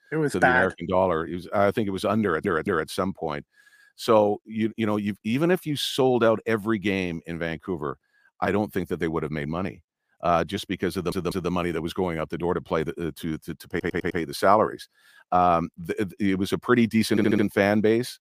it was to bad. the american dollar it was i think it was under at some point so you you know you even if you sold out every game in vancouver i don't think that they would have made money uh, just because of the money that was going out the door to play the, to, to to pay the salaries um, th- it was a pretty decent fan base